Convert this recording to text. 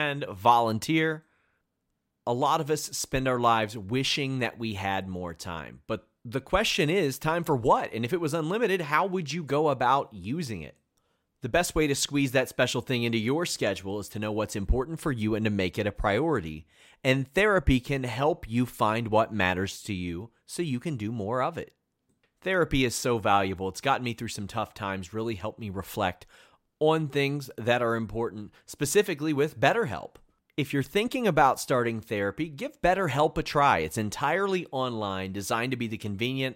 volunteer. A lot of us spend our lives wishing that we had more time. But the question is time for what? And if it was unlimited, how would you go about using it? The best way to squeeze that special thing into your schedule is to know what's important for you and to make it a priority. And therapy can help you find what matters to you so you can do more of it. Therapy is so valuable. It's gotten me through some tough times, really helped me reflect on things that are important specifically with betterhelp if you're thinking about starting therapy give betterhelp a try it's entirely online designed to be the convenient